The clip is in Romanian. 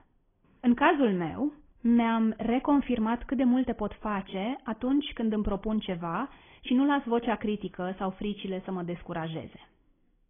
În cazul meu, mi-am reconfirmat cât de multe pot face atunci când îmi propun ceva și nu las vocea critică sau fricile să mă descurajeze.